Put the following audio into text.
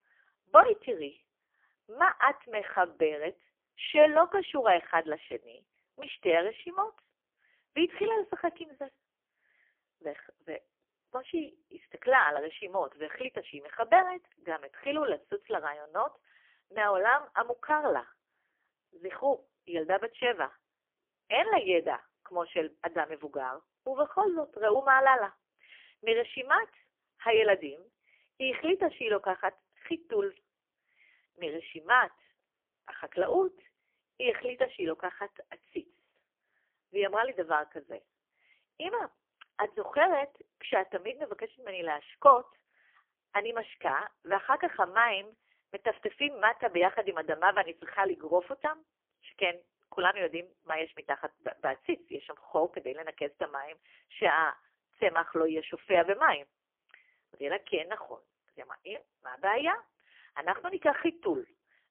בואי תראי מה את מחברת שלא קשור האחד לשני משתי הרשימות, התחילה לשחק עם זה. וכ- וכמו שהיא הסתכלה על הרשימות והחליטה שהיא מחברת, גם התחילו לצוץ לרעיונות מהעולם המוכר לה. זכרו, ילדה בת שבע. אין לה ידע כמו של אדם מבוגר, ובכל זאת, ראו מה עלה לה. מרשימת הילדים היא החליטה שהיא לוקחת חיתול. מרשימת החקלאות, היא החליטה שהיא לוקחת עציץ. והיא אמרה לי דבר כזה, אמא, את זוכרת, כשאת תמיד מבקשת ממני להשקות, אני משקה, ואחר כך המים מטפטפים מטה ביחד עם אדמה ואני צריכה לגרוף אותם? שכן, כולנו יודעים מה יש מתחת בעציץ. יש שם חור כדי לנקז את המים, שהצמח לא יהיה שופע במים. אמרתי לה כן, נכון. אז היא yeah, אמרה, מה הבעיה? אנחנו ניקח חיתול